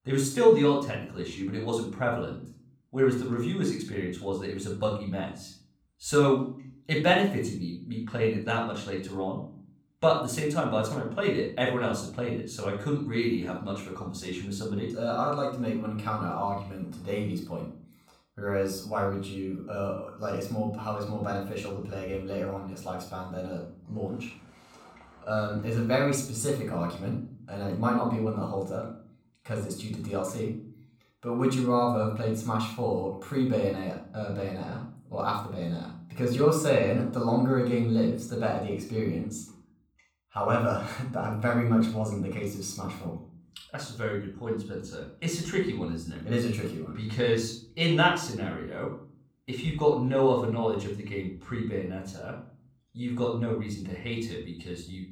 there was still the odd technical issue, but it wasn't prevalent whereas the reviewer's experience was that it was a buggy mess. So it benefited me me playing it that much later on, but at the same time by the time I played it, everyone else had played it, so I couldn't really have much of a conversation with somebody. Uh, I'd like to make one counter argument to Davey's point. Whereas, why would you uh, like? It's more how it's more beneficial to play a game later on in its lifespan than a launch. Um, is a very specific argument, and it might not be one that holds up because it's due to DLC. But would you rather have played Smash Four pre uh Bayonetta, or after Bayonetta? Because you're saying the longer a game lives, the better the experience. However, that very much wasn't the case of Smash Four. That's a very good point, Spencer. It's a tricky one, isn't it? It is a tricky one because. In that scenario, if you've got no other knowledge of the game pre Bayonetta, you've got no reason to hate her because you,